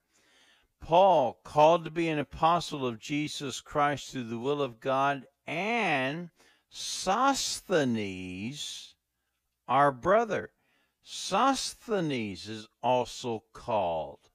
Paul, called to be an apostle of Jesus Christ through the will of God, and Sosthenes, our brother. Sosthenes is also called